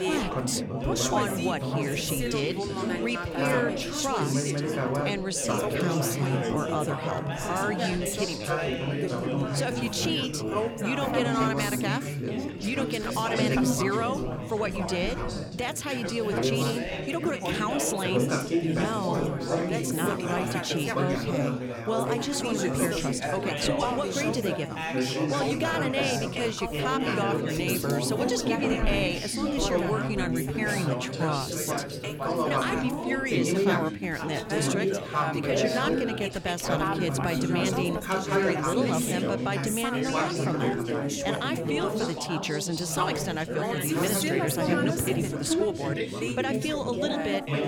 on what he or she did, repair trust, and receive counseling or other help. Are you kidding me? So if you cheat, you don't get an automatic F? You don't get an automatic zero for what you did. That's how you deal with cheating. You don't go to counseling. You know, it's not right to cheat. Okay. Well, I just want to repair trust. Okay. So, what, what grade do they give them? Well, you got an A because you copied off your neighbor. So, we'll just give you the A as long as you're working on repairing the trust. You know, I'd be furious if I were a parent in that district because you're not going to get the best out of kids by demanding very little of them, but by demanding a lot from them. And I feel for the teachers, and to some extent, I feel for the administrators. I have no pity for the school board, but I feel a little bit